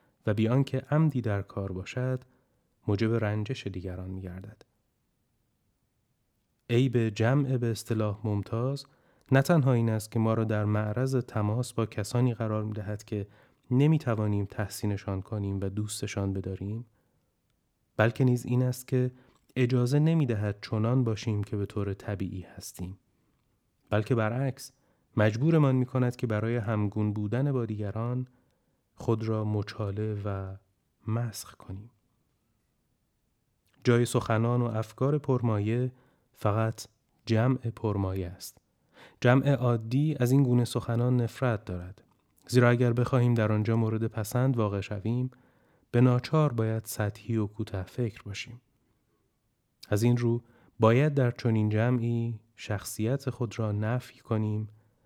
و بیان که عمدی در کار باشد موجب رنجش دیگران میگردد ای به جمع به اصطلاح ممتاز نه تنها این است که ما را در معرض تماس با کسانی قرار می دهد که نمی توانیم تحسینشان کنیم و دوستشان بداریم بلکه نیز این است که اجازه نمی دهد چنان باشیم که به طور طبیعی هستیم. بلکه برعکس مجبورمان می کند که برای همگون بودن با دیگران خود را مچاله و مسخ کنیم. جای سخنان و افکار پرمایه فقط جمع پرمایه است. جمع عادی از این گونه سخنان نفرت دارد. زیرا اگر بخواهیم در آنجا مورد پسند واقع شویم، به ناچار باید سطحی و کوتاه فکر باشیم. از این رو باید در چنین جمعی شخصیت خود را نفی کنیم